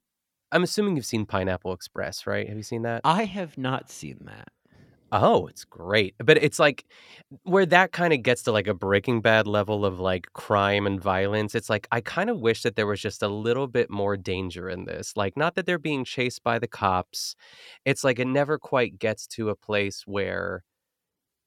i'm assuming you've seen pineapple express right have you seen that i have not seen that oh it's great but it's like where that kind of gets to like a breaking bad level of like crime and violence it's like i kind of wish that there was just a little bit more danger in this like not that they're being chased by the cops it's like it never quite gets to a place where